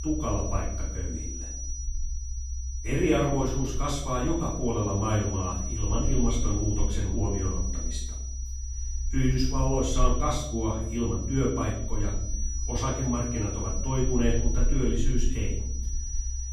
paikka köyhille. Eriarvoisuus kasvaa joka puolella maailmaa ilman ilmastonmuutoksen huomioon ottamista. Yhdysvalloissa on kasvua ilman työpaikkoja, osakemarkkinat ovat toipuneet, mutta työllisyys ei.